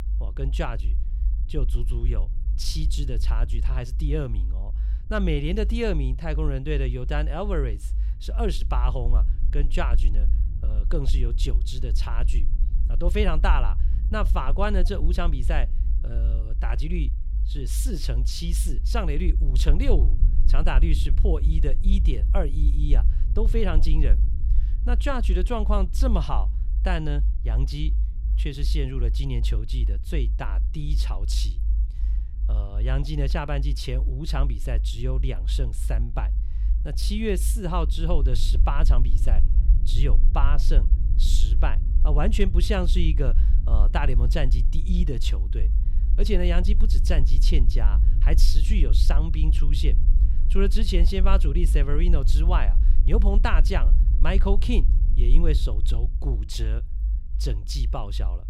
哦，跟 Judge 就足足有七支的差距，他还是第二名哦。那美联的第二名太空人队的 Yordan Alvarez 是二十八轰啊，跟 Judge 呢，呃，更是有九支的差距啊，都非常大了。那法官呢，这五场比赛，呃，打击率是四成七四，上垒率五成六五，强打率是破一的一点二一一啊，都非常惊人。那 Judge 的状况这么好，但呢，洋基却是陷入了今年球季的最大低潮期。呃，洋基的下半季前五场比赛只有两胜三败，那七月四号之后的十八场比赛只有八胜十败啊，完全不像是一个呃大联盟战绩第一的球队。而且呢，洋基不止战绩欠佳，还持续有伤兵出现。除了之前先发主力 Severino 之外啊，牛棚大将、啊。Michael King 也因为手肘骨折，整季报销